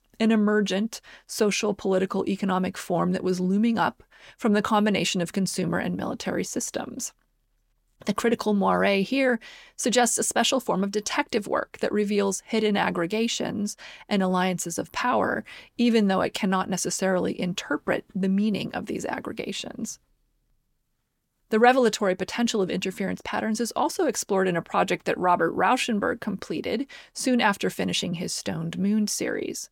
an emergent social political economic form that was looming up from the combination of consumer and military systems the critical moire here suggests a special form of detective work that reveals hidden aggregations and alliances of power, even though it cannot necessarily interpret the meaning of these aggregations. The revelatory potential of interference patterns is also explored in a project that Robert Rauschenberg completed soon after finishing his Stoned Moon series